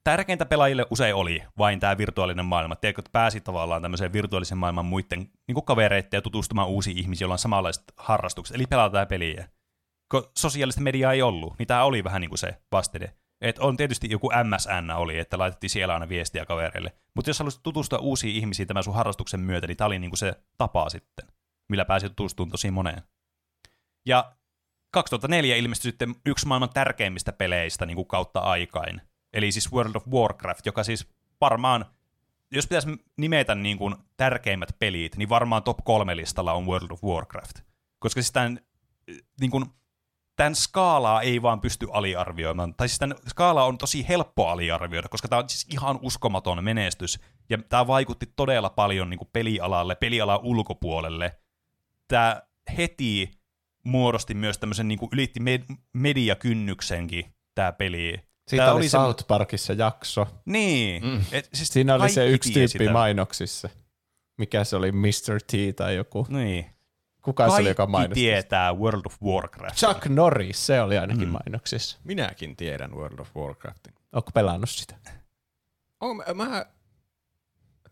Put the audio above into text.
tärkeintä pelaajille usein oli vain tämä virtuaalinen maailma, tiedätkö, että pääsi tavallaan tämmöiseen virtuaalisen maailman muiden niin kavereiden ja tutustumaan uusiin ihmisiin, joilla on samanlaiset harrastukset, eli pelataan peliä. Kun Ko- sosiaalista mediaa ei ollut, niin oli vähän niin kuin se vastede. Että on tietysti joku MSN oli, että laitettiin siellä aina viestiä kavereille. Mutta jos haluaisit tutustua uusiin ihmisiin tämän sun harrastuksen myötä, niin tämä oli niinku se tapa sitten, millä pääsi tutustumaan tosi moneen. Ja 2004 ilmestyi sitten yksi maailman tärkeimmistä peleistä niinku kautta aikain. Eli siis World of Warcraft, joka siis varmaan, jos pitäisi nimetä niinku tärkeimmät pelit, niin varmaan top kolme listalla on World of Warcraft. Koska siis tämän, niinku, Tän skaalaa ei vaan pysty aliarvioimaan. Tai siis tämän on tosi helppo aliarvioida, koska tämä on siis ihan uskomaton menestys. Ja tämä vaikutti todella paljon niin pelialalle, pelialaa ulkopuolelle. Tämä heti muodosti myös tämmöisen, niin ylitti med- mediakynnyksenkin tämä peli. Siitä tämä oli semmo- South Parkissa jakso. Niin. Mm. Et siis siinä oli se yksi tyyppi sitä. mainoksissa, mikä se oli Mr. T tai joku. Niin. Kuka tietää World of Warcraft. Chuck Norris, se oli ainakin mm. mainoksissa. Minäkin tiedän World of Warcraftin. Ootko pelannut sitä? Mä mähän...